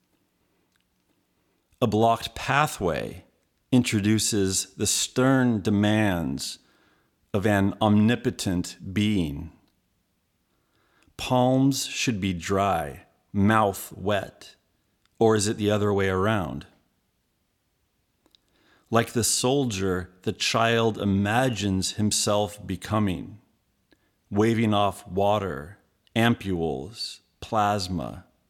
A blocked pathway introduces the stern demands of an omnipotent being. Palms should be dry, mouth wet, or is it the other way around? Like the soldier, the child imagines himself becoming, waving off water, ampoules, plasma.